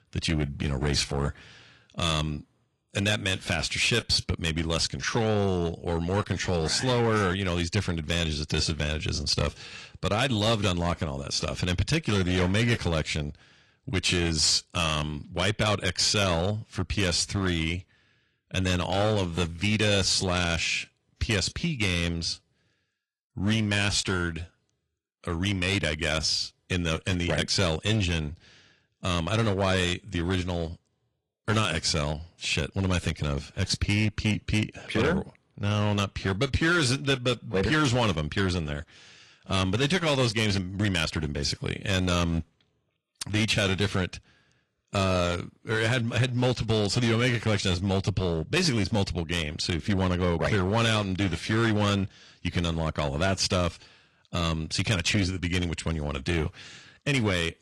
that you would you know race for, um, and that meant faster ships but maybe less control or more control right. slower or you know these different advantages and disadvantages and stuff but I loved unlocking all that stuff and in particular the Omega collection which is um wipeout Excel for PS3 and then all of the Vita slash PSP games remastered a remade, I guess, in the in the right. XL engine. Um I don't know why the original or not XL shit. What am I thinking of? XP? P P pure? whatever. No, not Pure. But Pure is but pure is one of them. Pure is in there. Um but they took all those games and remastered them basically. And um they each had a different uh or it had had multiple so the omega collection has multiple basically it's multiple games so if you want to go right. clear one out and do the fury one you can unlock all of that stuff um so you kind of choose at the beginning which one you want to do anyway